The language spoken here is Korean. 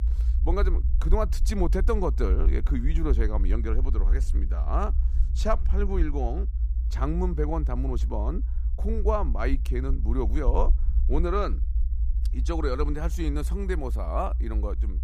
뭔가 좀 그동안 듣지 못했던 것들, 예, 그 위주로 저희가 한번 연결해 을 보도록 하겠습니다. 샵 8910, 장문 100원 단문 50원, 콩과 마이 케는 무료고요 오늘은 이쪽으로 여러분들이 할수 있는 성대모사, 이런 거좀